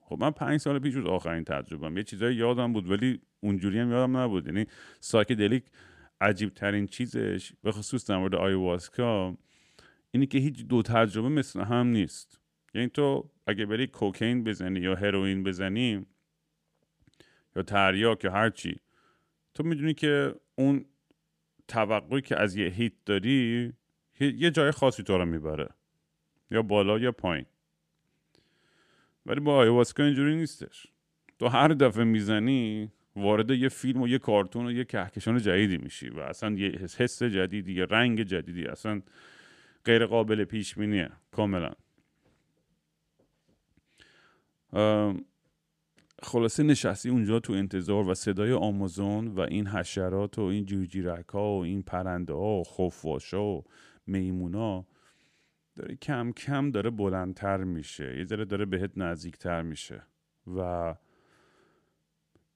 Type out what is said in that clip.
خب من پنج سال پیش بود آخرین تجربه هم. یه چیزایی یادم بود ولی اونجوری هم یادم نبود یعنی سایکدلیک عجیب ترین چیزش به خصوص در مورد آیواسکا اینی که هیچ دو تجربه مثل هم نیست یعنی تو اگه بری کوکین بزنی یا هروئین بزنی یا تریاک یا هر چی تو میدونی که اون توقعی که از یه هیت داری یه جای خاصی تو رو میبره یا بالا یا پایین ولی با آیواسکا اینجوری نیستش تو هر دفعه میزنی وارد یه فیلم و یه کارتون و یه کهکشان رو جدیدی میشی و اصلا یه حس جدیدی یه رنگ جدیدی اصلا غیر قابل پیش کاملا خلاصه نشستی اونجا تو انتظار و صدای آمازون و این حشرات و این جوجیرک ها و این پرنده ها و خفواش و میمون ها داره کم کم داره بلندتر میشه یه ذره داره, داره بهت نزدیکتر میشه و